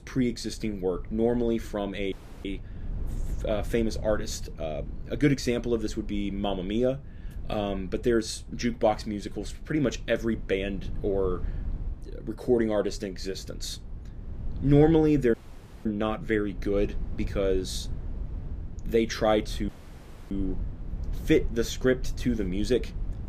pre-existing work, normally from a, f- a famous artist. Uh, a good example of this would be Mamma Mia. Um, but there's jukebox musicals for pretty much every band or recording artist in existence. Normally, they're not very good because they try to fit the script to the music,